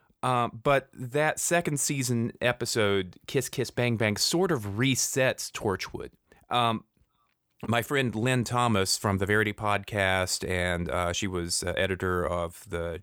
but that second season episode Kiss Kiss Bang Bang sort of resets Torchwood um my friend Lynn Thomas from the Verity podcast, and uh, she was uh, editor of the